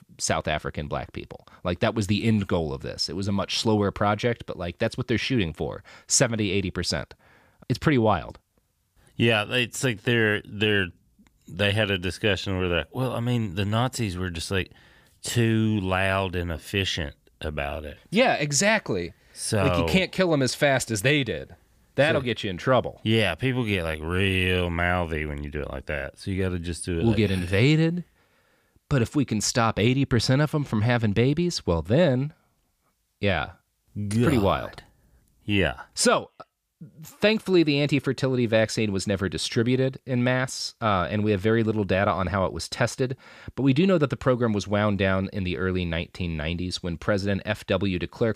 South African black people. Like, that was the end goal of this. It was a much slower project, but like, that's what they're shooting for 70 80%. It's pretty wild. Yeah. It's like they're, they're, they had a discussion where they're like well i mean the nazis were just like too loud and efficient about it yeah exactly so like you can't kill them as fast as they did that'll so, get you in trouble yeah people get like real mouthy when you do it like that so you gotta just do it we'll like, get invaded but if we can stop 80% of them from having babies well then yeah it's pretty wild yeah so Thankfully, the anti fertility vaccine was never distributed in mass, uh, and we have very little data on how it was tested. But we do know that the program was wound down in the early 1990s when President F.W. de